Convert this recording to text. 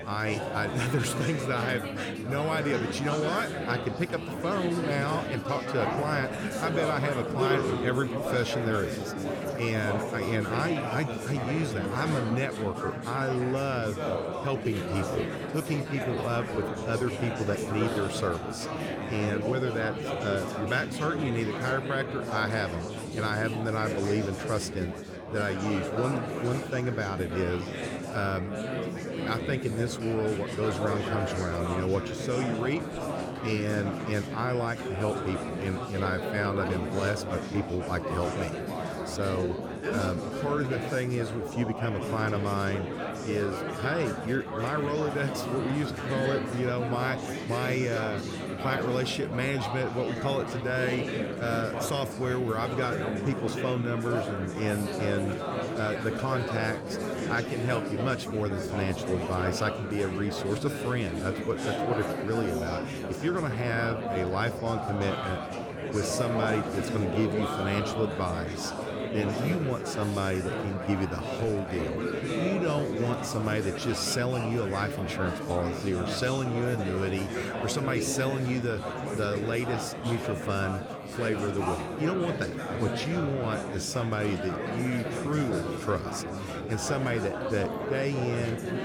I, I there's things that I have no idea. But you know what? I can pick up the phone now and talk to a client. I bet I have a client in every profession there is. And I and I I I use that. I'm a networker. I love helping people, hooking people up with other people that need their service. And whether that's uh your back's hurting, you need a chiropractor, I have them. And I have them that I believe and trust in that I use. One one thing about it is, um, i think in this world what goes around comes around you know what you sow you reap and and i like to help people and and i've found i've been blessed by people who like to help me so um, part of the thing is if you become a client of mine is hey you're my rolodex what we used to call it you know my my uh, client relationship management what we call it today uh, software where i've got people's phone numbers and and and uh, the contacts i can help you much more than financial advice i can be a resource a friend that's what that's what it's really about if you're going to have a lifelong commitment with somebody that's going to give you financial advice then you want somebody that can give you the whole deal you don't want somebody that's just selling you a life insurance policy or selling you an annuity or somebody selling you the the latest mutual fund flavor of the week you don't want that what you want is somebody that you truly trust, and somebody that that day in,